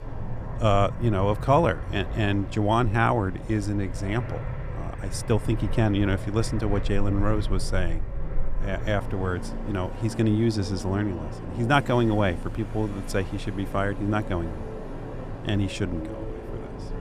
Uh, you know, of color, and and Jawan Howard is an example. Uh, I still think he can. You know, if you listen to what Jalen Rose was saying a- afterwards, you know, he's going to use this as a learning lesson. He's not going away. For people that say he should be fired, he's not going away, and he shouldn't go away for this.